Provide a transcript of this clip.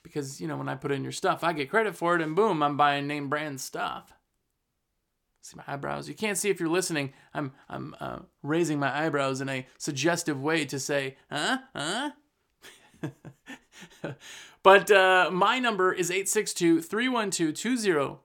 because you know, when I put in your stuff, I get credit for it, and boom, I'm buying name brand stuff. See my eyebrows? You can't see if you're listening. I'm I'm uh, raising my eyebrows in a suggestive way to say, huh, huh? but uh, my number is oh,